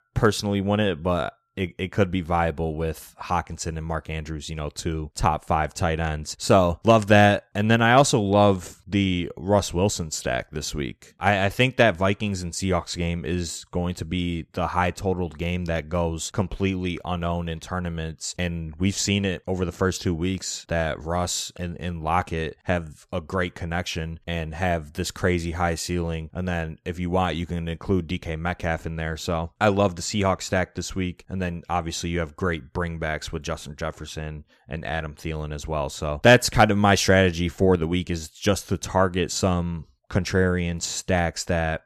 personally want it, but. It it could be viable with Hawkinson and Mark Andrews, you know, two top five tight ends. So, love that. And then I also love the Russ Wilson stack this week. I I think that Vikings and Seahawks game is going to be the high totaled game that goes completely unknown in tournaments. And we've seen it over the first two weeks that Russ and, and Lockett have a great connection and have this crazy high ceiling. And then, if you want, you can include DK Metcalf in there. So, I love the Seahawks stack this week. And then and obviously, you have great bringbacks with Justin Jefferson and Adam Thielen as well. So that's kind of my strategy for the week is just to target some contrarian stacks that